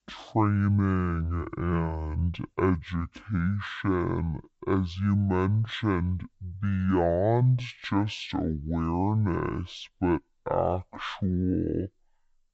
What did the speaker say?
training and education, as you mentioned, beyond just awareness, but actual.